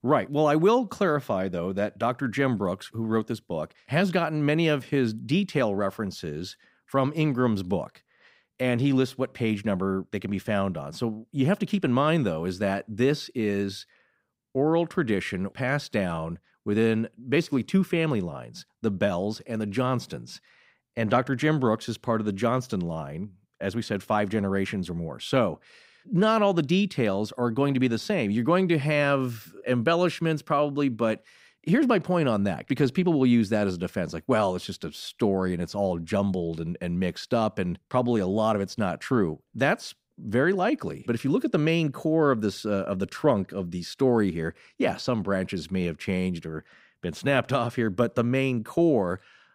Right. Well, I will clarify, though, that Dr. Jim Brooks, who wrote this book, has gotten many of his detail references from Ingram's book, and he lists what page number they can be found on. So you have to keep in mind, though, is that this is oral tradition passed down within basically two family lines the Bells and the Johnstons. And Dr. Jim Brooks is part of the Johnston line, as we said, five generations or more. So not all the details are going to be the same you're going to have embellishments probably but here's my point on that because people will use that as a defense like well it's just a story and it's all jumbled and, and mixed up and probably a lot of it's not true that's very likely but if you look at the main core of this uh, of the trunk of the story here yeah some branches may have changed or been snapped off here but the main core